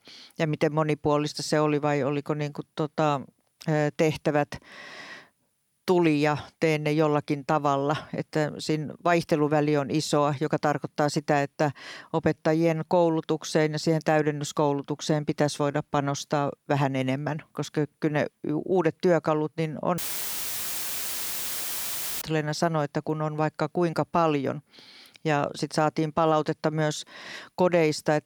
ja miten monipuolista se oli vai oliko... Niin kuin tota tehtävät tuli ja teen ne jollakin tavalla. Että siinä vaihteluväli on isoa, joka tarkoittaa sitä, että opettajien koulutukseen ja siihen täydennyskoulutukseen pitäisi voida panostaa vähän enemmän, koska kyllä ne uudet työkalut, niin onhan Matleena sanoi, että kun on vaikka kuinka paljon ja sitten saatiin palautetta myös kodeista,